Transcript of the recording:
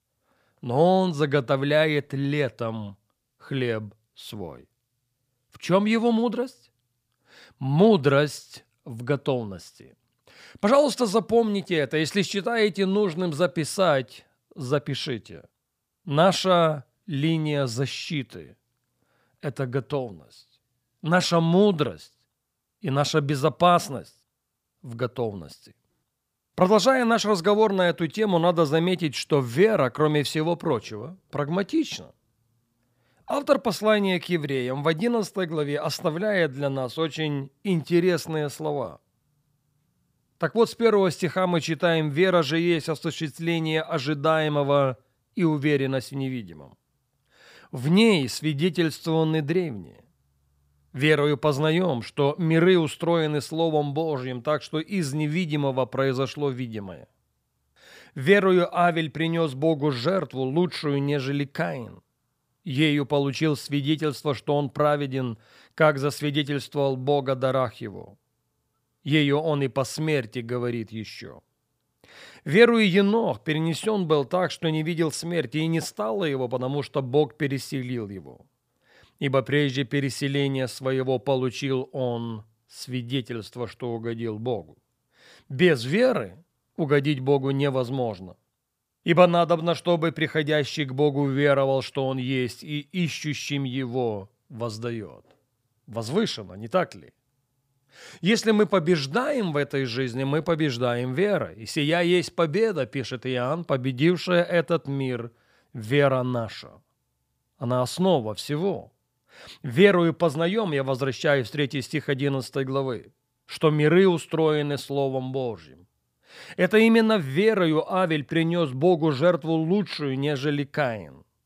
но Он заготовляет летом хлеб свой. В чем его мудрость? Мудрость в готовности. Пожалуйста, запомните это. Если считаете нужным записать, запишите. Наша линия защиты ⁇ это готовность. Наша мудрость и наша безопасность в готовности. Продолжая наш разговор на эту тему, надо заметить, что вера, кроме всего прочего, прагматична. Автор послания к Евреям в 11 главе оставляет для нас очень интересные слова. Так вот, с первого стиха мы читаем, вера же есть осуществление ожидаемого и уверенность в невидимом. В ней свидетельствованы древние. Верою познаем, что миры устроены Словом Божьим, так что из невидимого произошло видимое. Верою Авель принес Богу жертву, лучшую, нежели Каин. Ею получил свидетельство, что он праведен, как засвидетельствовал Бога Дарахьеву. Ее он и по смерти говорит еще. Веру и Енох перенесен был так, что не видел смерти, и не стало его, потому что Бог переселил его. Ибо прежде переселения своего получил он свидетельство, что угодил Богу. Без веры угодить Богу невозможно. Ибо надобно, чтобы приходящий к Богу веровал, что он есть, и ищущим его воздает. Возвышенно, не так ли? Если мы побеждаем в этой жизни, мы побеждаем верой. И сия есть победа, пишет Иоанн, победившая этот мир, вера наша. Она основа всего. Веру и познаем, я возвращаюсь в 3 стих 11 главы, что миры устроены Словом Божьим. Это именно верою Авель принес Богу жертву лучшую, нежели Каин.